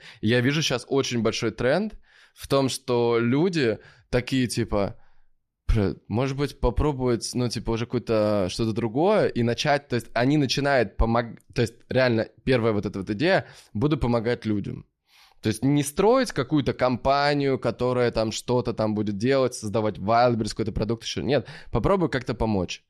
Я вижу сейчас очень большой тренд в том, что люди такие типа может быть, попробовать, ну, типа, уже какое-то что-то другое и начать, то есть они начинают помогать, то есть реально первая вот эта вот идея, буду помогать людям. То есть не строить какую-то компанию, которая там что-то там будет делать, создавать Wildberries, какой-то продукт еще. Нет, попробую как-то